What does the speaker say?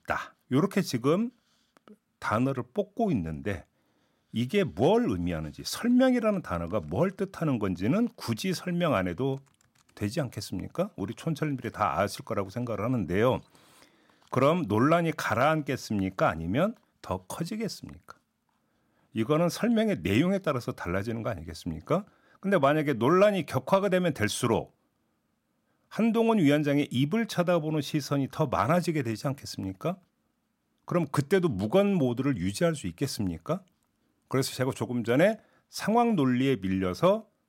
이렇게 지금 단어를 뽑고 있는데 이게 뭘 의미하는지 설명이라는 단어가 뭘 뜻하는 건지는 굳이 설명 안 해도 되지 않겠습니까? 우리 촌철님들이 다 아실 거라고 생각을 하는데요. 그럼 논란이 가라앉겠습니까? 아니면 더 커지겠습니까? 이거는 설명의 내용에 따라서 달라지는 거 아니겠습니까? 근데 만약에 논란이 격화가 되면 될수록 한동훈 위원장의 입을 쳐다보는 시선이 더 많아지게 되지 않겠습니까? 그럼 그때도 무관 모드를 유지할 수 있겠습니까? 그래서 제가 조금 전에 상황 논리에 밀려서